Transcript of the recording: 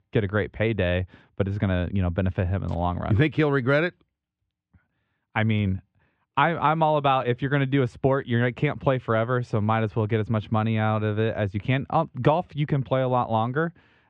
get a great payday, but it's going to you know benefit him in the long run. You think he'll regret it? I mean. I'm all about if you're going to do a sport, you can't play forever, so might as well get as much money out of it as you can. Golf, you can play a lot longer.